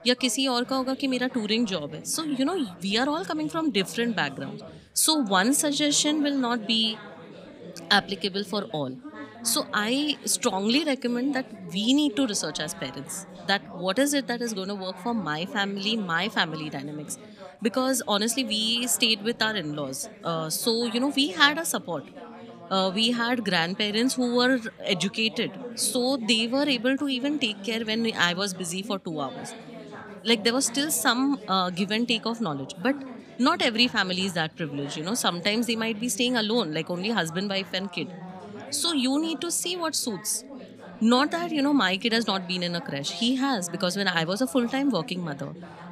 ya kisi or ka ki mira touring job. So you know, we are all coming from different backgrounds. So one suggestion will not be applicable for all so i strongly recommend that we need to research as parents that what is it that is going to work for my family my family dynamics because honestly we stayed with our in-laws uh, so you know we had a support uh, we had grandparents who were educated so they were able to even take care when i was busy for two hours like there was still some uh, give and take of knowledge but not every family is that privileged, you know. Sometimes they might be staying alone, like only husband, wife, and kid. So you need to see what suits. Not that you know my kid has not been in a crash. He has because when I was a full-time working mother,